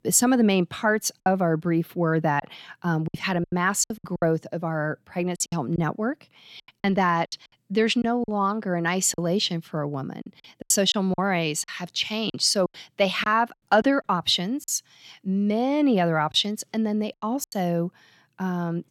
some of the main parts of our brief were that um, we've had a massive growth of our pregnancy help network, and that there's no longer an isolation for a woman. The social mores have changed. So they have other options, many other options, and then they also. Um,